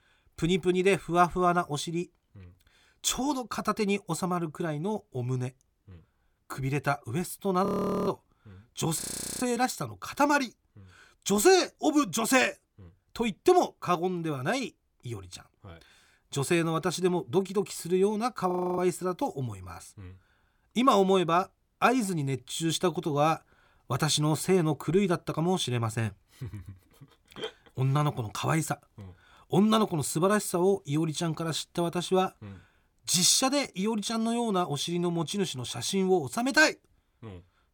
ん、プニプニでふわふわなお尻、うん、ちょうど片手に収まるくらいのお胸、うん、くびれたウエストなど、うん、女性らしさの塊、うん、女性オブ女性、うん、といっても過言ではないイオリちゃん、はい、女性の私でもドキドキするような可愛さだと思います、うん、今思えば合図に熱中したことが私の性の狂いだったかもしれません 女の子の可愛さ、うん、女の子の素晴らしさをいおりちゃんから知った私は、うん、実写でいおりちゃんのようなお尻の持ち主の写真を収めたい、うん